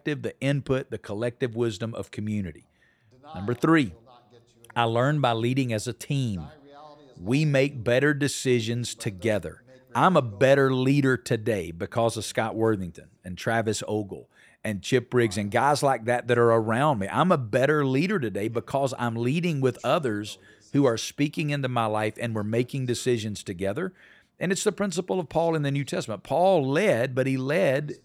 the input, the collective wisdom of community. Number three, I learn by leading as a team. We make better decisions together. I'm a better leader today because of Scott Worthington and Travis Ogle. And Chip Briggs and guys like that that are around me. I'm a better leader today because I'm leading with others who are speaking into my life and we're making decisions together. And it's the principle of Paul in the New Testament. Paul led, but he led